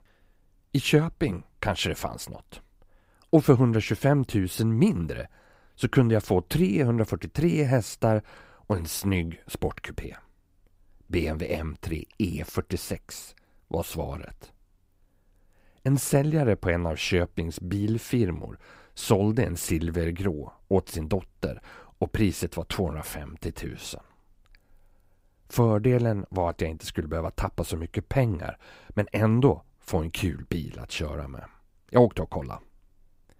I Köping kanske det fanns något. Och för 125 000 mindre så kunde jag få 343 hästar och en snygg sportkupé. BMW M3 E46 var svaret. En säljare på en av Köpings bilfirmor sålde en silvergrå åt sin dotter och priset var 250 000. Fördelen var att jag inte skulle behöva tappa så mycket pengar men ändå få en kul bil att köra med. Jag åkte och kollade.